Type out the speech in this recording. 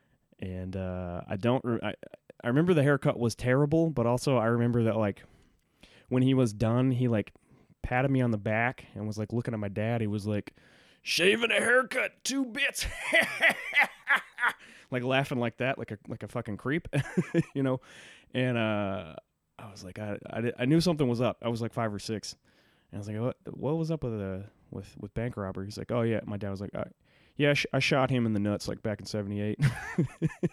And, uh, I don't, re- I, I remember the haircut was terrible, but also I remember that like when he was done, he like, patted me on the back and was like looking at my dad he was like shaving a haircut two bits like laughing like that like a like a fucking creep you know and uh I was like I, I I knew something was up I was like five or six and I was like what what was up with the with with bank robber he's like oh yeah my dad was like I, yeah I, sh- I shot him in the nuts like back in